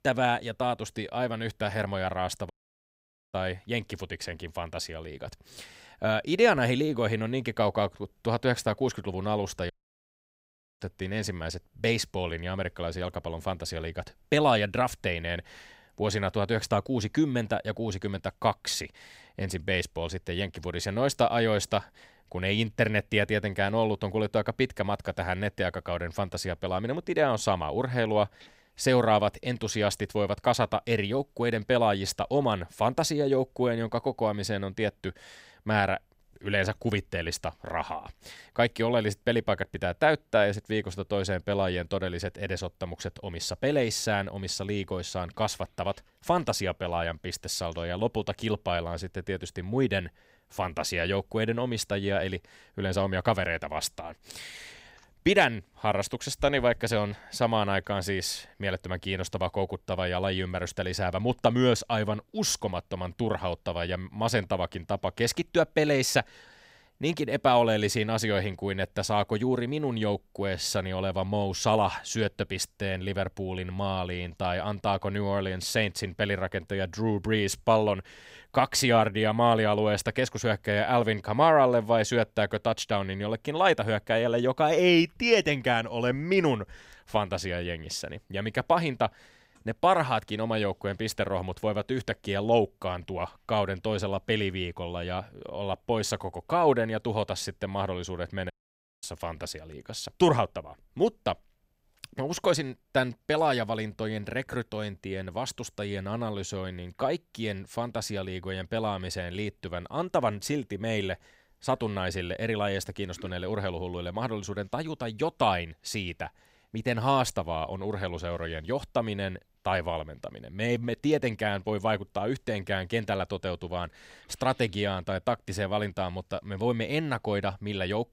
ja taatusti aivan yhtä hermoja raastavaa tai jenkifutiksenkin fantasialiigat. Äh, idea näihin liigoihin on niinkin kaukaa kuin 1960-luvun alusta, jolloin perustettiin ensimmäiset baseballin ja amerikkalaisen jalkapallon fantasialiigat drafteineen vuosina 1960 ja 1962. Ensin baseball, sitten jenkkivuodissa noista ajoista kun ei internettiä tietenkään ollut, on kuljettu aika pitkä matka tähän nettiakakauden fantasiapelaaminen, mutta idea on sama urheilua. Seuraavat entusiastit voivat kasata eri joukkueiden pelaajista oman fantasiajoukkueen, jonka kokoamiseen on tietty määrä yleensä kuvitteellista rahaa. Kaikki oleelliset pelipaikat pitää täyttää ja sitten viikosta toiseen pelaajien todelliset edesottamukset omissa peleissään, omissa liikoissaan kasvattavat fantasiapelaajan pistesaldoja ja lopulta kilpaillaan sitten tietysti muiden fantasiajoukkueiden omistajia, eli yleensä omia kavereita vastaan. Pidän harrastuksestani, vaikka se on samaan aikaan siis miellettömän kiinnostava, koukuttava ja lajiymmärrystä lisäävä, mutta myös aivan uskomattoman turhauttava ja masentavakin tapa keskittyä peleissä niinkin epäoleellisiin asioihin kuin, että saako juuri minun joukkueessani oleva Mo Salah syöttöpisteen Liverpoolin maaliin, tai antaako New Orleans Saintsin pelirakentaja Drew Brees pallon kaksi yardia maalialueesta keskushyökkäjä Alvin Kamaralle, vai syöttääkö touchdownin jollekin laitahyökkäjälle, joka ei tietenkään ole minun fantasiajengissäni. Ja mikä pahinta, ne parhaatkin oma joukkueen pisterohmut voivat yhtäkkiä loukkaantua kauden toisella peliviikolla ja olla poissa koko kauden ja tuhota sitten mahdollisuudet menestyä omassa fantasialiikassa. Turhauttavaa. Mutta mä uskoisin tämän pelaajavalintojen, rekrytointien, vastustajien analysoinnin, kaikkien fantasialiikojen pelaamiseen liittyvän antavan silti meille satunnaisille, eri lajeista kiinnostuneille urheiluhulluille mahdollisuuden tajuta jotain siitä, Miten haastavaa on urheiluseurojen johtaminen tai valmentaminen? Me emme tietenkään voi vaikuttaa yhteenkään kentällä toteutuvaan strategiaan tai taktiseen valintaan, mutta me voimme ennakoida, millä